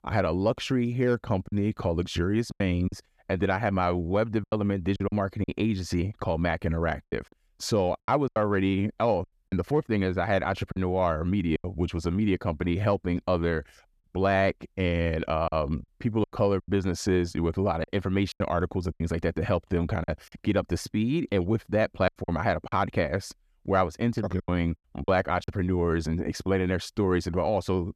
I had a luxury hair company called Luxurious Mains and then i had my web development digital marketing agency called mac interactive so i was already oh and the fourth thing is i had entrepreneur media which was a media company helping other black and um, people of color businesses with a lot of information articles and things like that to help them kind of get up to speed and with that platform i had a podcast where i was interviewing black entrepreneurs and explaining their stories and also